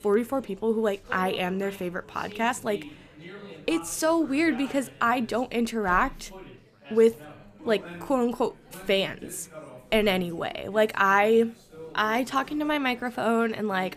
44 people who like I am their favorite podcast, like it's so weird because I don't interact with like quote unquote fans in any way. Like I I talk into my microphone and